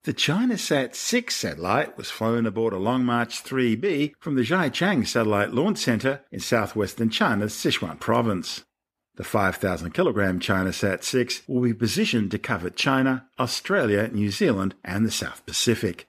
The ChinaSat Six satellite was flown aboard a Long March 3B from the Xichang Satellite Launch Center in southwestern China's Sichuan province. The 5,000-kilogram ChinaSat Six will be positioned to cover China, Australia, New Zealand, and the South Pacific.